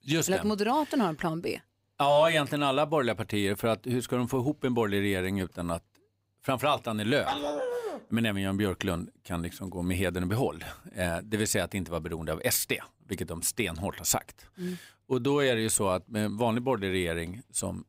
Just det. Eller att Moderaterna har en plan B. Ja, egentligen alla borgerliga partier. För att hur ska de få ihop en borgerlig regering utan att Framförallt allt Annie Lööf, men även Jan Björklund, kan liksom gå med heder och behåll. Eh, det vill säga att det inte var beroende av SD, vilket de stenhårt har sagt. Mm. Och då är det ju så att med en vanlig borgerlig regering som